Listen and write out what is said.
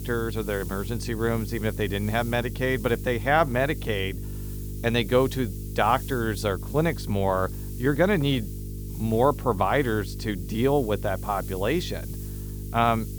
or their emergency rooms, even if they didn't have Medicaid. But if they have Medicaid and they go to doctors or clinics more, you're going to need more providers to deal with that population. Um,